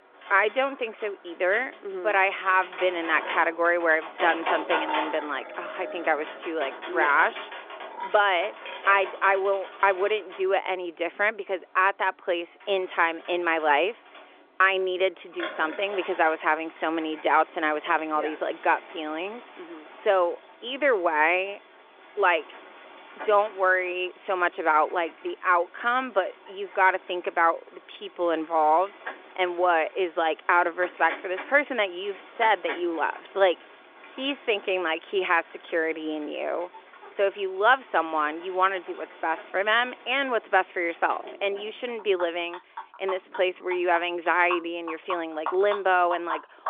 i don't think so either mm-hmm. but i have been in that category where i've done something and then been like oh i think i was too like rash yeah. but i I, will, I wouldn't do it any different because at that place in time in my life I needed to do something because I was having so many doubts and I was having all these like gut feelings. Mm -hmm. So, either way, like, don't worry so much about like the outcome, but you've got to think about the people involved and what is like out of respect for this person that you've said that you loved. Like, he's thinking like he has security in you. So, if you love someone, you want to do what's best for them and what's best for yourself. And you shouldn't be living in this place where you have anxiety and you're feeling like limbo and like,